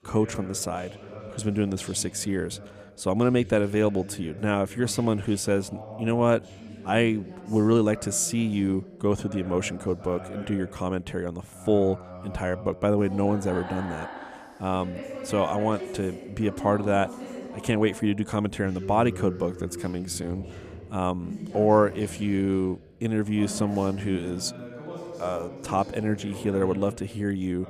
coach on the side who's been doing this for six years. So I'm going to make that available to you. Now, if you're someone who says, you know what, I would really like to see you go through the emotion code book and do your commentary on the full entire book. By the way, no one's ever done that. Um, So I want to be a part of that. I can't wait for you to do commentary on the body code book that's coming soon. Um, Or if you interview someone who is a top energy healer, I would love to hear you